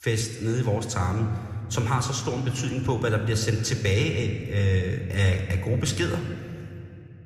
nede i vores tarme, som har så stor en betydning på, hvad der bliver sendt tilbage af, af, af gode beskeder